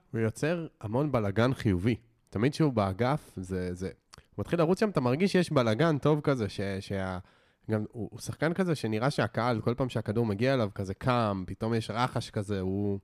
הוא יוצר המון בלאגן חיובי. תמיד כשהוא באגף, זה... הוא מתחיל לרוץ שם, אתה מרגיש שיש בלאגן טוב כזה, שה... גם הוא שחקן כזה שנראה שהקהל, כל